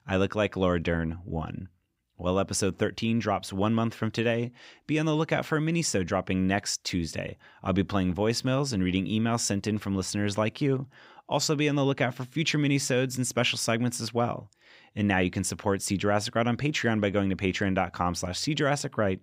I Look Like Laura one. Well, episode 13 drops one month from today, be on the lookout for a mini-sode dropping next Tuesday. I'll be playing voicemails and reading emails sent in from listeners like you. Also be on the lookout for future mini-sodes and special segments as well. And now you can support C Jurassic Right on Patreon by going to patreon.com slash seejurassicright